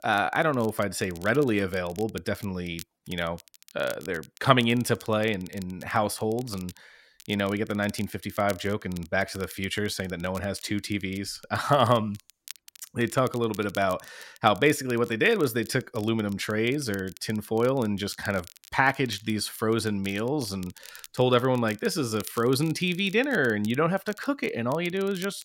uh, I don't know if I'd say readily available, but definitely, you know, uh, they're coming into play in, in households and you know, we get the 1955 joke in Back to the Future saying that no one has two TVs. Um, they talk a little bit about how basically what they did was they took aluminum trays or tinfoil and just kind of packaged these frozen meals and told everyone, like, this is a frozen TV dinner and you don't have to cook it. And all you do is just,